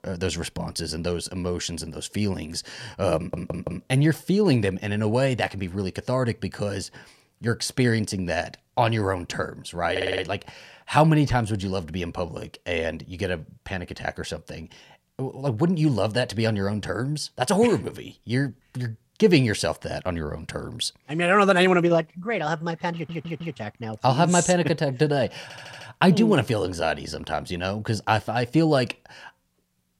uh, those responses and those emotions and those feelings um, and you're feeling them and in a way that can be really cathartic because you're experiencing that on your own terms right like how many times would you love to be in public and you get a panic attack or something like, wouldn't you love that to be on your own terms that's a horror movie you're you're Giving yourself that on your own terms. I mean, I don't know that anyone would be like, "Great, I'll have my panic attack now." Please. I'll have my panic attack today. I do want to feel anxiety sometimes, you know, because I, I feel like